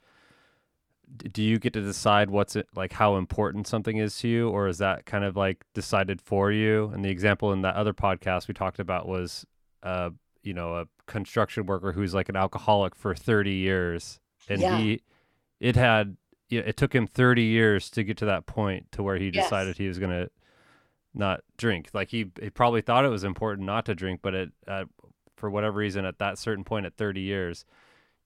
do you get to decide what's it, like how important something is to you, or is that kind of like decided for you? And the example in that other podcast we talked about was uh, you know, a construction worker who's like an alcoholic for 30 years, and yeah. he it had it took him 30 years to get to that point to where he yes. decided he was gonna not drink, like he, he probably thought it was important not to drink, but it uh, for whatever reason at that certain point at 30 years.